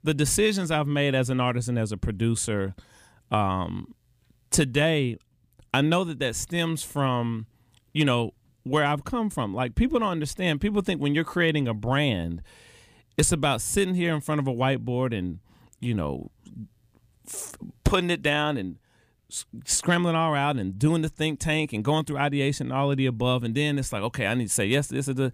the decisions I've made as an artist and as a producer um, today, I know that that stems from, you know, where I've come from. Like, people don't understand, people think when you're creating a brand, it's about sitting here in front of a whiteboard and, you know, putting it down and scrambling all out and doing the think tank and going through ideation and all of the above. And then it's like, okay, I need to say yes to this. this.